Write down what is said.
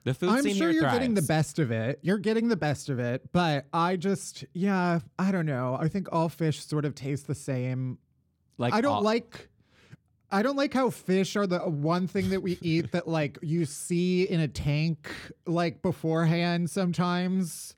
The food I'm scene sure here you're thrives. getting the best of it. You're getting the best of it, but I just yeah, I don't know. I think all fish sort of taste the same like. I don't all. like I don't like how fish are the one thing that we eat that, like, you see in a tank, like, beforehand sometimes,